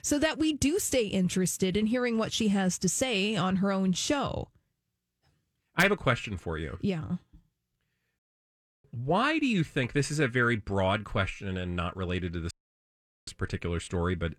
so that we do stay interested in hearing what she has to say on her own show. I have a question for you. Yeah. why do you think this is a very broad question and not related to the this particular story but